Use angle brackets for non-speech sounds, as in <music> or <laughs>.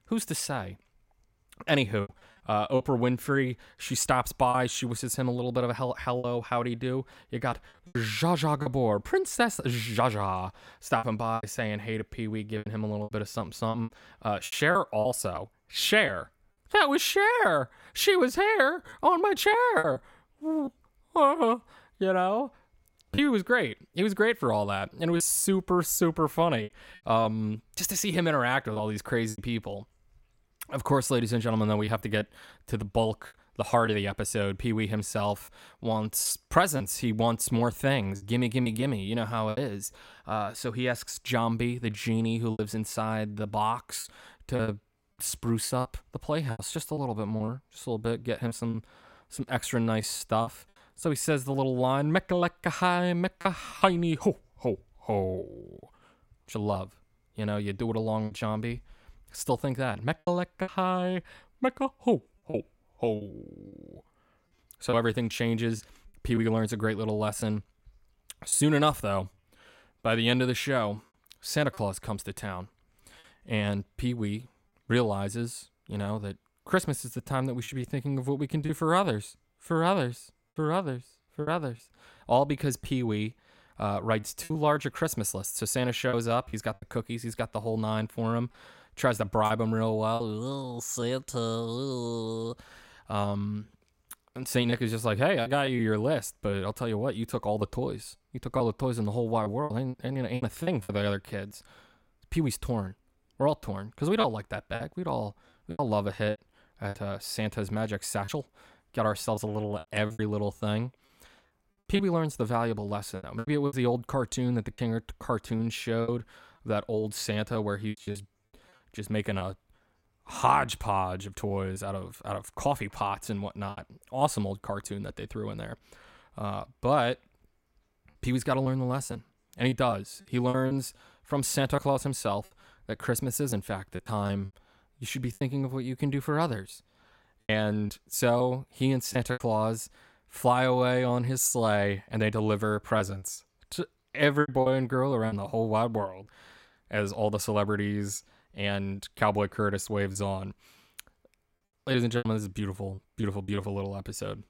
who's to say anywho uh, oprah winfrey she stops by she wishes him a little bit of a hello, hello howdy do you got jaja Zsa Zsa gabor princess jaja Zsa Zsa, stopping by saying hey to pee-wee giving him a little bit of something something share uh, also share that was share she was here on my chair <laughs> you know pee-wee was great he was great for all that and it was super super funny um, just to see him interact with all these crazy people of course, ladies and gentlemen. Though we have to get to the bulk, the heart of the episode. Pee-wee himself wants presents. He wants more things. Gimme, gimme, gimme. You know how it is. Uh, so he asks Jombie, the genie who lives inside the box, to spruce up the playhouse just a little bit more. Just a little bit. Get him some some extra nice stuff. So he says the little line, "Mecha leka hi, mecha heiny ho ho ho." Which you love, you know. You do it along with Jombie. Still think that. Mecca lecca hi. Mecca ho ho ho. So everything changes. Pee wee learns a great little lesson. Soon enough, though, by the end of the show, Santa Claus comes to town. And Pee wee realizes, you know, that Christmas is the time that we should be thinking of what we can do for others. For others. For others. For others. All because Pee wee. Uh, writes two larger Christmas lists. So Santa shows up. He's got the cookies. He's got the whole nine for him. Tries to bribe him real well. Little oh, Santa, oh. Um, and Saint Nick is just like, hey, I got you your list, but I'll tell you what, you took all the toys. You took all the toys in the whole wide world, and ain't, ain't, ain't a thing for the other kids. Pee Wee's torn. We're all torn because we'd all like that bag. We'd all we'd all love a hit at uh, Santa's magic satchel, Got ourselves a little every little thing. Peewee learns the valuable lesson, though. Maybe it was the old cartoon that the king cartoon showed, that old Santa where he's just, just making a hodgepodge of toys out of out of coffee pots and whatnot. Awesome old cartoon that they threw in there. Uh, but Peewee's got to learn the lesson, and he does. He learns from Santa Claus himself that Christmas is, in fact, the time you should be thinking of what you can do for others. And so he and Santa Claus. Fly away on his sleigh and they deliver presents to every boy and girl around the whole wide world as all the celebrities and Cowboy Curtis waves on. Ladies and gentlemen, this is a beautiful, beautiful, beautiful little episode.